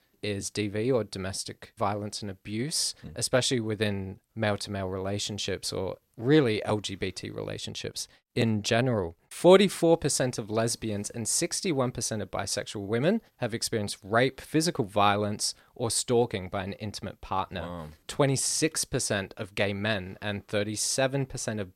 Is DV or domestic violence and abuse, mm. especially within male to male relationships or really LGBT relationships in general? 44% of lesbians and 61% of bisexual women have experienced rape, physical violence, or stalking by an intimate partner. Wow. 26% of gay men and 37% of